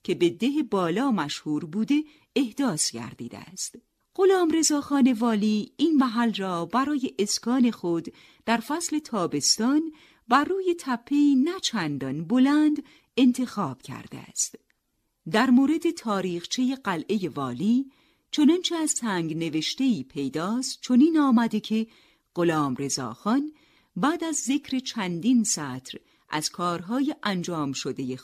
که به ده بالا مشهور بوده احداث گردیده است. قلام رضاخان والی این محل را برای اسکان خود در فصل تابستان بر روی تپه نچندان بلند انتخاب کرده است در مورد تاریخچه قلعه والی چنانچه از تنگ نوشتهی پیداست چنین آمده که قلام رضاخان بعد از ذکر چندین سطر از کارهای انجام شده